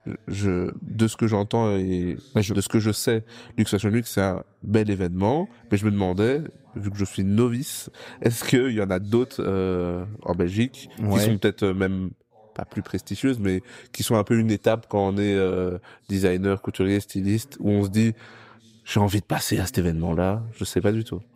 je de ce que j'entends et je, de ce que je sais luxe fashion luxe c'est un bel événement mais je me demandais vu que je suis novice est-ce qu'il il y en a d'autres euh, en Belgique ouais. qui sont peut-être même pas plus prestigieuses mais qui sont un peu une étape quand on est euh, designer couturier styliste où on se dit j'ai envie de passer à cet événement là je ne sais pas du tout